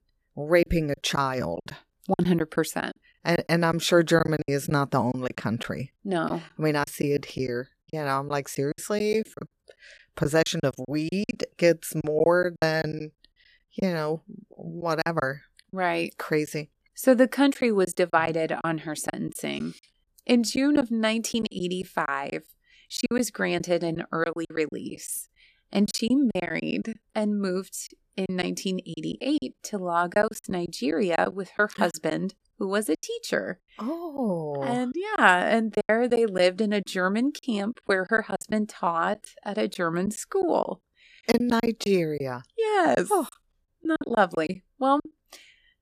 raping a child. One hundred percent, and I'm sure Germany is not the only country. No, I mean I see it here. You know, I'm like seriously, for possession of weed gets more than you know whatever. Right, it's crazy. So the country was divided on her sentencing in June of 1985. She was granted an early release and she married and moved in 1988 to Lagos, Nigeria, with her husband, who was a teacher. Oh. And yeah, and there they lived in a German camp where her husband taught at a German school. In Nigeria. Yes. Oh. Not lovely. Well,